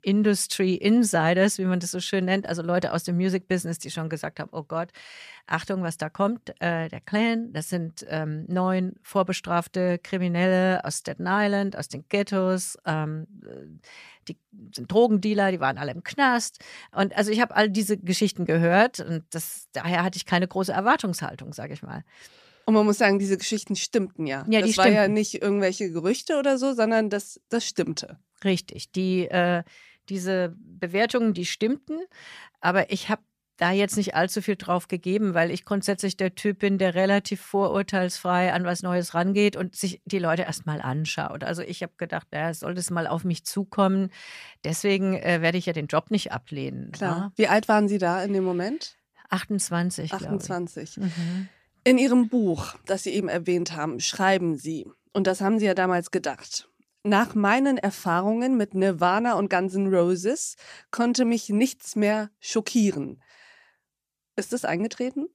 Industry Insiders, wie man das so schön nennt, also Leute aus dem Music Business, die schon gesagt haben: Oh Gott, Achtung, was da kommt. Äh, der Clan. Das sind äh, neun vorbestrafte Kriminelle aus Staten Island, aus den Ghettos. Die sind Drogendealer, die waren alle im Knast. Und also ich habe all diese Geschichten gehört und das, daher hatte ich keine große Erwartungshaltung, sage ich mal. Und man muss sagen, diese Geschichten stimmten ja. ja die das stimmten. war ja nicht irgendwelche Gerüchte oder so, sondern das, das stimmte. Richtig, die äh, diese Bewertungen, die stimmten, aber ich habe. Da jetzt nicht allzu viel drauf gegeben, weil ich grundsätzlich der Typ bin, der relativ vorurteilsfrei an was Neues rangeht und sich die Leute erst mal anschaut. Also, ich habe gedacht, er naja, sollte es mal auf mich zukommen. Deswegen äh, werde ich ja den Job nicht ablehnen. Klar. Na? Wie alt waren Sie da in dem Moment? 28. 28 ich. Mhm. In Ihrem Buch, das Sie eben erwähnt haben, schreiben Sie, und das haben Sie ja damals gedacht, nach meinen Erfahrungen mit Nirvana und ganzen Roses konnte mich nichts mehr schockieren. Ist das eingetreten?